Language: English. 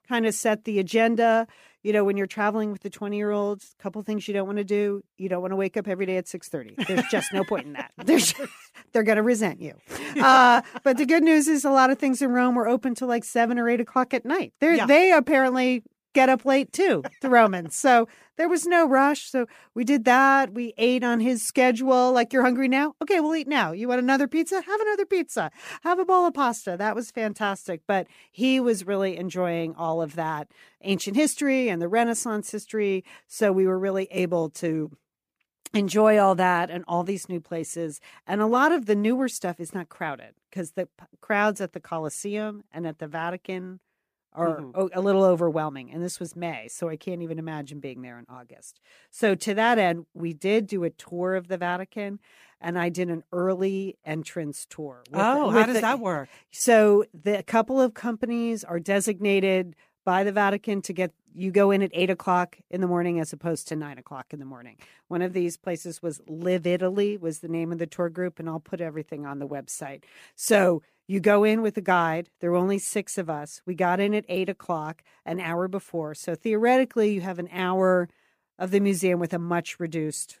kind of set the agenda you know when you're traveling with the 20 year olds a couple things you don't want to do you don't want to wake up every day at 6.30 there's just no point in that there's they're going to resent you, yeah. uh, but the good news is a lot of things in Rome were open to like seven or eight o'clock at night they yeah. they apparently get up late too. the to Romans, so there was no rush, so we did that. We ate on his schedule like you're hungry now, okay, we'll eat now. You want another pizza? Have another pizza. have a bowl of pasta. That was fantastic, but he was really enjoying all of that ancient history and the Renaissance history, so we were really able to. Enjoy all that and all these new places, and a lot of the newer stuff is not crowded because the crowds at the Colosseum and at the Vatican are mm-hmm. a little overwhelming. And this was May, so I can't even imagine being there in August. So, to that end, we did do a tour of the Vatican, and I did an early entrance tour. Oh, the, how does the, that work? So, the a couple of companies are designated by the Vatican to get you go in at 8 o'clock in the morning as opposed to 9 o'clock in the morning one of these places was live italy was the name of the tour group and i'll put everything on the website so you go in with a the guide there were only six of us we got in at 8 o'clock an hour before so theoretically you have an hour of the museum with a much reduced